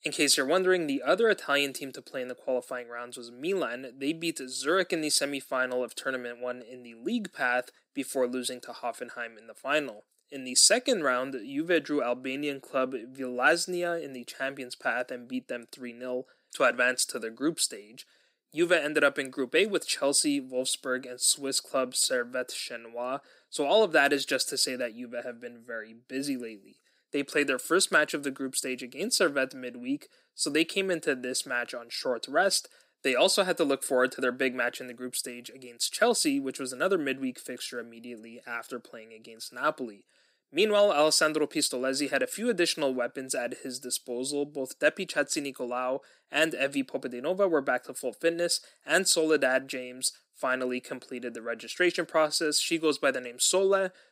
in case you're wondering the other Italian team to play in the qualifying rounds was Milan they beat Zurich in the semi-final of tournament 1 in the league path before losing to Hoffenheim in the final in the second round Juve drew Albanian club Vilaznia in the champions path and beat them 3-0 to advance to the group stage Juve ended up in Group A with Chelsea, Wolfsburg, and Swiss club Servette Chenois. So, all of that is just to say that Juve have been very busy lately. They played their first match of the group stage against Servette midweek, so they came into this match on short rest. They also had to look forward to their big match in the group stage against Chelsea, which was another midweek fixture immediately after playing against Napoli. Meanwhile, Alessandro Pistolesi had a few additional weapons at his disposal. Both Depi Nikolaou Nicolaou and Evi Popadenova were back to full fitness, and Soledad James finally completed the registration process. She goes by the name Sola,